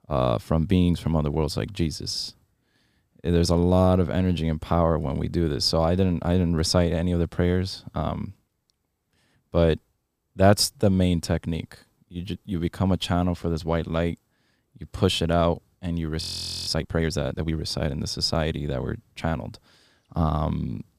uh, from beings from other worlds like Jesus. There's a lot of energy and power when we do this. So I didn't I didn't recite any of the prayers. Um, but that's the main technique. You ju- you become a channel for this white light, you push it out, and you recite prayers that, that we recite in the society that were channeled um